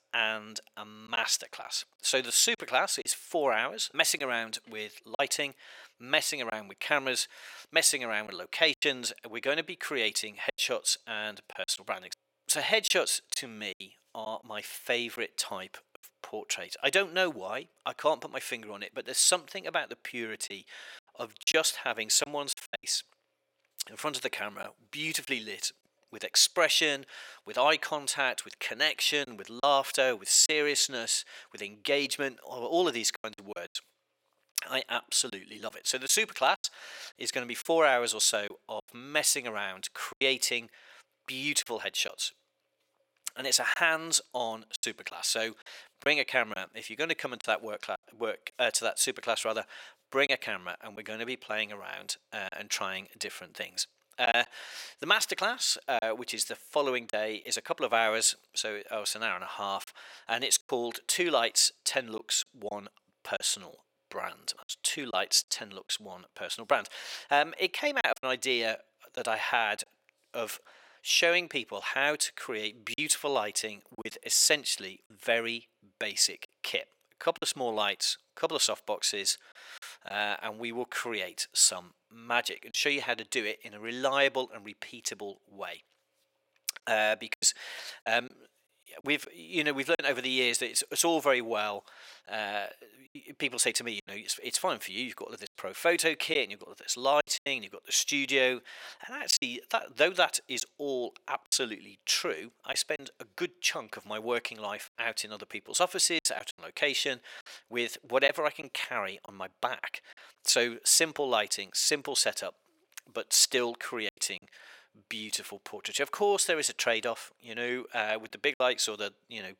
and a masterclass. So the superclass is four hours, messing around with lighting, messing around with cameras, messing around with locations. We're going to be creating headshots and personal branding. So, headshots to me are my favourite type of portrait. I don't know why, I can't put my finger on it, but there's something about the purity of just having someone's face in front of the camera, beautifully lit with expression, with eye contact, with connection, with laughter, with seriousness, with engagement, all of these kinds of words. I absolutely love it. So, the super class is going to be four hours or so of messing around creating beautiful headshots. And it's a hands on superclass. So bring a camera. If you're going to come into that work class, work, uh, superclass, rather. bring a camera and we're going to be playing around uh, and trying different things. Uh, the masterclass, uh, which is the following day, is a couple of hours. So oh, it's an hour and a half. And it's called Two Lights, 10 Looks, 1 Personal Brand. That's two lights, 10 looks, 1 Personal Brand. Um, it came out of an idea that I had of showing people how to create beautiful lighting with essentially very basic kit. A couple of small lights, a couple of soft boxes, uh, and we will create some magic and show you how to do it in a reliable and repeatable way. Uh, because... Um, We've you know, we've learned over the years that it's, it's all very well. Uh, people say to me, you know, it's, it's fine for you. You've got all this pro photo kit and you've got all this lighting, and you've got the studio. And actually, that though that is all absolutely true, I spend a good chunk of my working life out in other people's offices, out on location, with whatever I can carry on my back. So, simple lighting, simple setup, but still creating beautiful portrait of course there is a trade-off you know uh, with the big lights or the you know